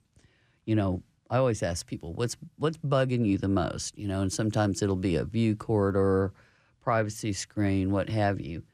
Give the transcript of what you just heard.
You know. I always ask people, "What's what's bugging you the most?" You know, and sometimes it'll be a view corridor, privacy screen, what have you,